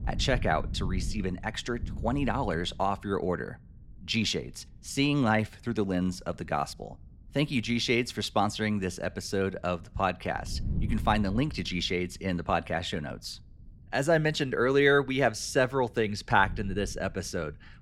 at checkout to receive an extra $20 off your order. G Shades, seeing life through the lens of the gospel. Thank you, G Shades, for sponsoring this episode of the podcast. You can find the link to G Shades in the podcast show notes. As I mentioned earlier, we have several things packed into this episode.